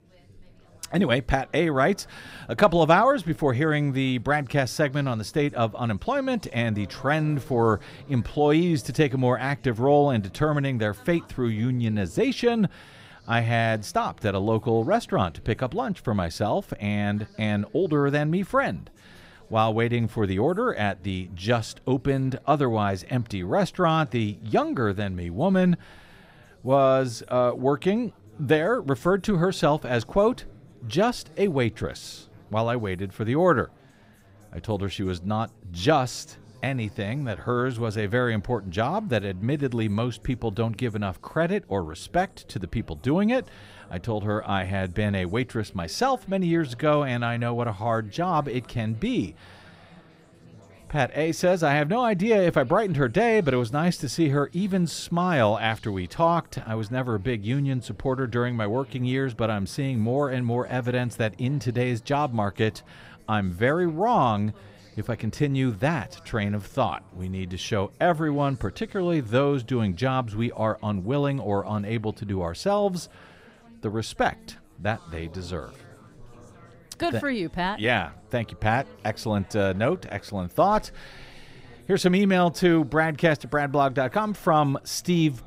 Anyway, Pat A. writes A couple of hours before hearing the broadcast segment on the state of unemployment and the trend for employees to take a more active role in determining their fate through unionization, I had stopped at a local restaurant to pick up lunch for myself and an older than me friend while waiting for the order at the just opened otherwise empty restaurant the younger than me woman was uh, working there referred to herself as quote just a waitress while i waited for the order i told her she was not just Anything that hers was a very important job that admittedly most people don't give enough credit or respect to the people doing it. I told her I had been a waitress myself many years ago and I know what a hard job it can be. Pat A says, I have no idea if I brightened her day, but it was nice to see her even smile after we talked. I was never a big union supporter during my working years, but I'm seeing more and more evidence that in today's job market I'm very wrong. If I continue that train of thought, we need to show everyone, particularly those doing jobs we are unwilling or unable to do ourselves, the respect that they deserve. Good Th- for you, Pat. Yeah. Thank you, Pat. Excellent uh, note, excellent thought. Here's some email to bradcast at bradblog.com from Steve